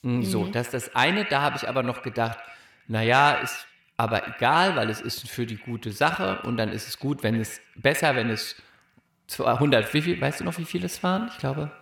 So, mhm. das ist das eine, da habe ich aber noch gedacht, naja, ist aber egal, weil es ist für die gute Sache und dann ist es gut, wenn es besser, wenn es. 200, wie viel, weißt du noch, wie viel es waren? Ich glaube,